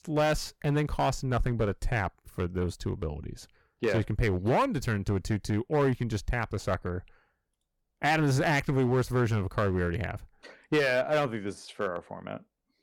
less and then costs nothing but a tap for those two abilities. So you can pay one to turn to a two two, or you can just tap the sucker. Adam, this is actively worse version of a card we already have. Yeah, I don't think this is for our format.